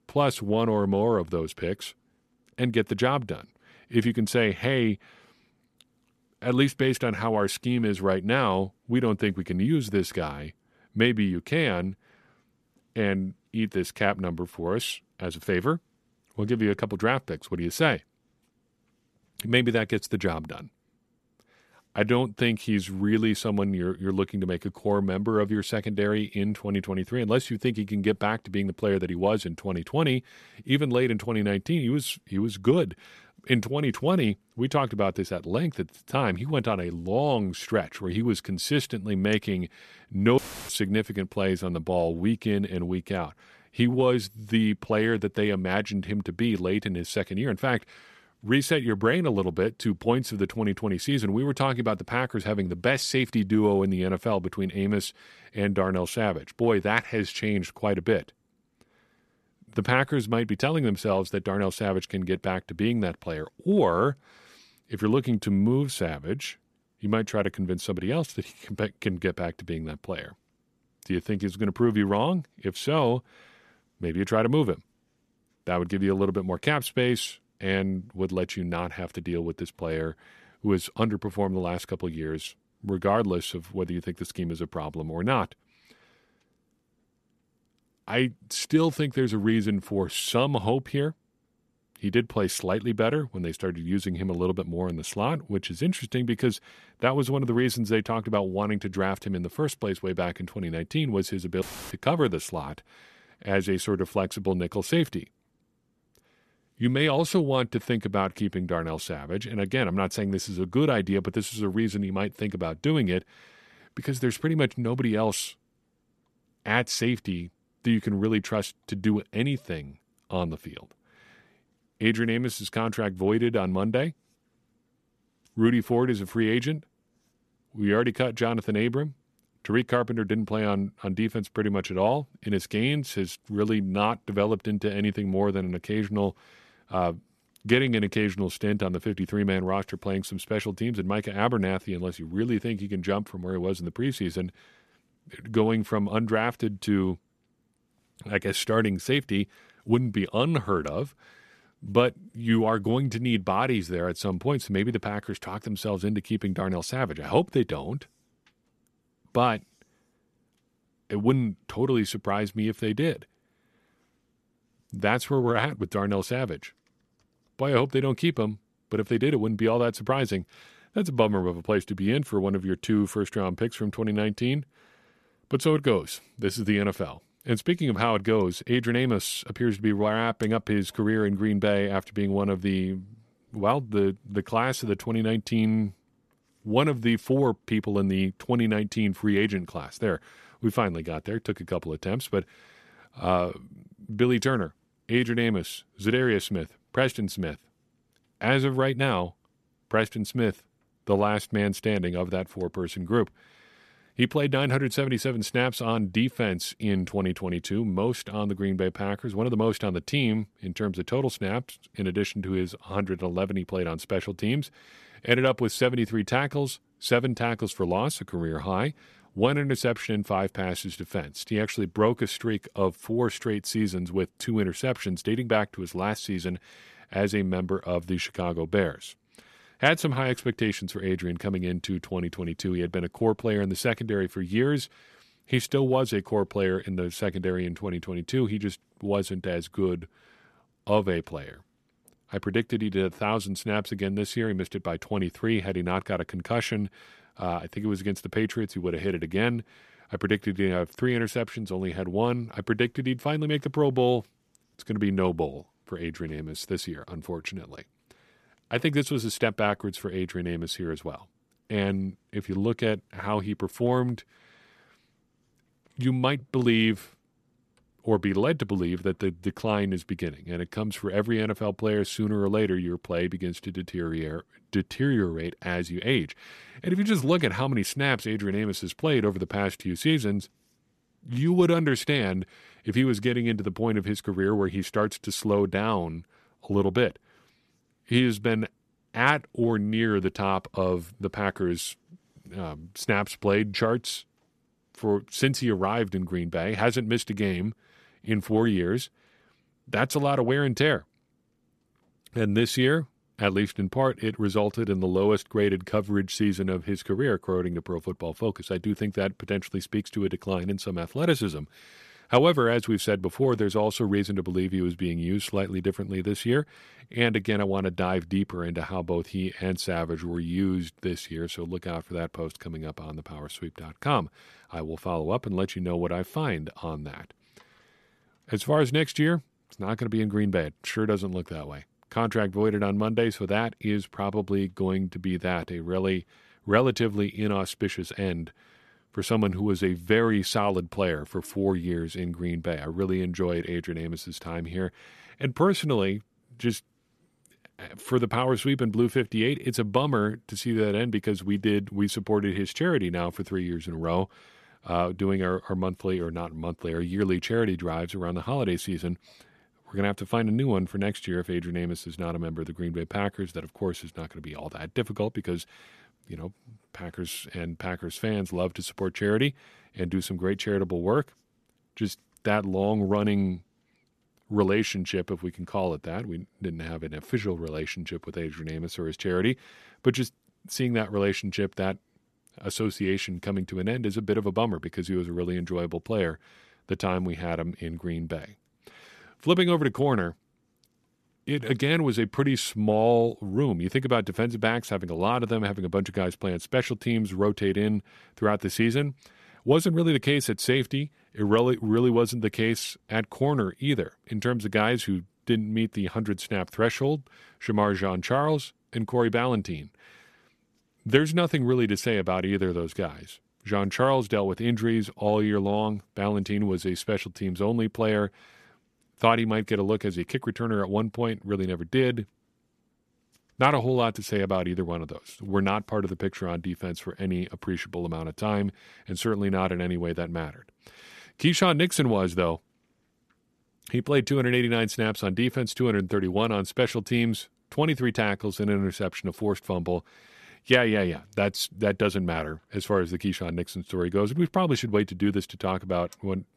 plus one or more of those picks and get the job done. If you can say, "Hey, at least based on how our scheme is right now, we don't think we can use this guy." Maybe you can, and eat this cap number for us as a favor. We'll give you a couple draft picks. What do you say? Maybe that gets the job done. I don't think he's really someone you're, you're looking to make a core member of your secondary in 2023, unless you think he can get back to being the player that he was in 2020. Even late in 2019, he was he was good. In 2020, we talked about this at length at the time. He went on a long stretch where he was consistently making notable, significant plays on the ball week in and week out. He was the player that they imagined him to be late in his second year. In fact, reset your brain a little bit to points of the 2020 season. We were talking about the Packers having the best safety duo in the NFL between Amos and Darnell Savage. Boy, that has changed quite a bit. The Packers might be telling themselves that Darnell Savage can get back to being that player or if you're looking to move Savage, you might try to convince somebody else that he can, be- can get back to being that player. Do you think he's going to prove you wrong? If so, maybe you try to move him. That would give you a little bit more cap space and would let you not have to deal with this player who has underperformed the last couple of years regardless of whether you think the scheme is a problem or not. I still think there's a reason for some hope here. He did play slightly better when they started using him a little bit more in the slot, which is interesting because that was one of the reasons they talked about wanting to draft him in the first place way back in 2019 was his ability to cover the slot as a sort of flexible nickel safety. You may also want to think about keeping Darnell Savage, and again, I'm not saying this is a good idea, but this is a reason you might think about doing it because there's pretty much nobody else at safety you can really trust to do anything on the field. Adrian Amos's contract voided on Monday. Rudy Ford is a free agent. We already cut Jonathan Abram. Tariq Carpenter didn't play on, on defense pretty much at all in his gains. Has really not developed into anything more than an occasional uh, getting an occasional stint on the 53 man roster, playing some special teams. And Micah Abernathy, unless you really think he can jump from where he was in the preseason, going from undrafted to I guess starting safety wouldn't be unheard of, but you are going to need bodies there at some point. So maybe the Packers talk themselves into keeping Darnell Savage. I hope they don't, but it wouldn't totally surprise me if they did. That's where we're at with Darnell Savage. Boy, I hope they don't keep him, but if they did, it wouldn't be all that surprising. That's a bummer of a place to be in for one of your two first round picks from 2019. But so it goes. This is the NFL. And speaking of how it goes, Adrian Amos appears to be wrapping up his career in Green Bay after being one of the, well, the, the class of the 2019, one of the four people in the 2019 free agent class. There, we finally got there, took a couple attempts. But uh, Billy Turner, Adrian Amos, Zadaria Smith, Preston Smith. As of right now, Preston Smith, the last man standing of that four person group. He played 977 snaps on defense in 2022, most on the Green Bay Packers. One of the most on the team in terms of total snaps, in addition to his 111 he played on special teams. Ended up with 73 tackles, seven tackles for loss, a career high, one interception, and five passes defensed. He actually broke a streak of four straight seasons with two interceptions, dating back to his last season as a member of the Chicago Bears. Had some high expectations for Adrian coming into 2022. He had been a core player in the secondary for years. He still was a core player in the secondary in 2022. He just wasn't as good of a player. I predicted he did a thousand snaps again this year. He missed it by 23. Had he not got a concussion, uh, I think it was against the Patriots, he would have hit it again. I predicted he'd have three interceptions. Only had one. I predicted he'd finally make the Pro Bowl. It's going to be no bowl for Adrian Amos this year, unfortunately. I think this was a step backwards for Adrian Amos here as well. And if you look at how he performed, you might believe or be led to believe that the decline is beginning. And it comes for every NFL player. Sooner or later, your play begins to deteriorate as you age. And if you just look at how many snaps Adrian Amos has played over the past few seasons, you would understand if he was getting into the point of his career where he starts to slow down a little bit. He has been at or near the top of the Packers' um, snaps played charts for since he arrived in Green Bay. Hasn't missed a game in four years. That's a lot of wear and tear. And this year, at least in part, it resulted in the lowest graded coverage season of his career, according to Pro Football Focus. I do think that potentially speaks to a decline in some athleticism. However, as we've said before, there's also reason to believe he was being used slightly differently this year. And again, I want to dive deeper into how both he and Savage were used this year, so look out for that post coming up on thepowersweep.com. I will follow up and let you know what I find on that. As far as next year, it's not going to be in Green Bay. It sure doesn't look that way. Contract voided on Monday, so that is probably going to be that a really relatively inauspicious end. For someone who was a very solid player for four years in Green Bay. I really enjoyed Adrian Amos's time here. And personally, just for the power sweep in Blue 58, it's a bummer to see that end because we did we supported his charity now for three years in a row, uh, doing our, our monthly or not monthly, or yearly charity drives around the holiday season. We're gonna have to find a new one for next year if Adrian Amos is not a member of the Green Bay Packers. That of course is not gonna be all that difficult because you know, Packers and Packers fans love to support charity and do some great charitable work. Just that long running relationship, if we can call it that. We didn't have an official relationship with Adrian Amos or his charity, but just seeing that relationship, that association coming to an end is a bit of a bummer because he was a really enjoyable player the time we had him in Green Bay. Flipping over to Corner it again was a pretty small room you think about defensive backs having a lot of them having a bunch of guys play on special teams rotate in throughout the season wasn't really the case at safety it really really wasn't the case at corner either in terms of guys who didn't meet the hundred snap threshold shamar jean-charles and corey Ballantyne. there's nothing really to say about either of those guys jean-charles dealt with injuries all year long Ballantine was a special teams only player Thought he might get a look as a kick returner at one point, really never did. Not a whole lot to say about either one of those. We're not part of the picture on defense for any appreciable amount of time, and certainly not in any way that mattered. Keyshawn Nixon was, though. He played 289 snaps on defense, 231 on special teams, 23 tackles, an interception, a forced fumble. Yeah, yeah, yeah. That's that doesn't matter as far as the Keyshawn Nixon story goes. And we probably should wait to do this to talk about when,